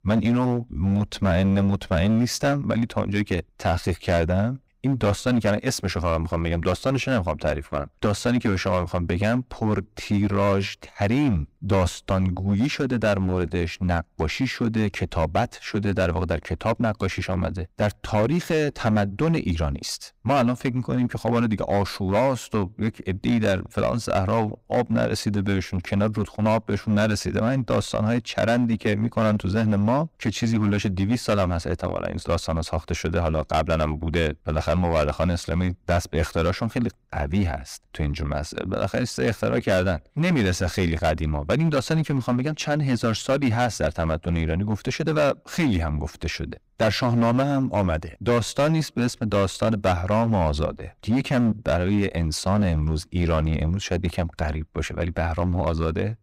من اینو مطمئن مطمئن نیستم ولی تا اونجایی که تحقیق کردم این داستانی که الان اسمش رو میخوام بگم داستانش نمیخوام تعریف کنم داستانی که به شما میخوام بگم تیراژ ترین داستان گویی شده در موردش نقاشی شده کتابت شده در واقع در کتاب نقاشیش آمده در تاریخ تمدن ایرانی است ما الان فکر میکنیم که خوابانه دیگه آشوراست و یک ادهی در فلان صحرا آب نرسیده بهشون کنار رودخونه آب بهشون نرسیده و این داستانهای چرندی که میکنن تو ذهن ما که چیزی بلاش دیویس سال هم هست اعتمالا این داستان ساخته شده حالا قبلا هم بوده بالاخره مورخان اسلامی دست به اختراشون خیلی قوی هست تو این مسئله بالاخره است اختراع کردن نمی رسه خیلی قدیم. و این داستانی که میخوام بگم چند هزار سالی هست در تمدن ایرانی گفته شده و خیلی هم گفته شده در شاهنامه هم آمده داستانی به اسم داستان بهرام و آزاده که یکم برای انسان امروز ایرانی امروز شاید یکم غریب باشه ولی بهرام و آزاده